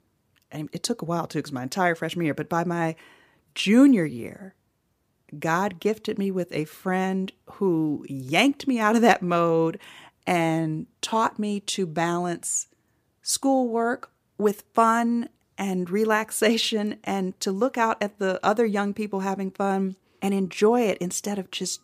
And it took a while too because my entire freshman year, but by my junior year, God gifted me with a friend who yanked me out of that mode and taught me to balance schoolwork with fun and relaxation and to look out at the other young people having fun and enjoy it instead of just